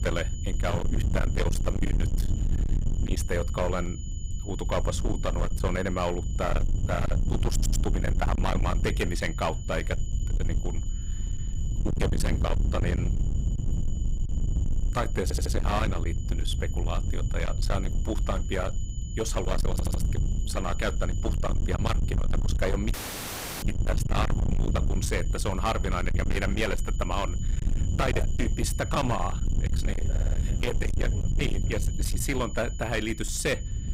enkä ole yhtään teosta myynyt niistä, jotka olen huutokaupassa huutanut, että se on enemmän ollut tämä, tämä tutustuminen tähän maailmaan tekemisen kautta, mm. eikä niin kuin, lukemisen kautta, niin taiteeseen on aina liittynyt spekulaatiota, ja se on niin puhtaimpia, jos haluaa sellaista sanaa käyttää, niin puhtaimpia markkinoita, koska ei ole mitään, linkittää sitä arvoa, muuta kuin se, että se on harvinainen, ja meidän mielestä tämä on Taidetyyppistä kamaa, eikö taiti niin? ja silloin tähän ei liity se, se,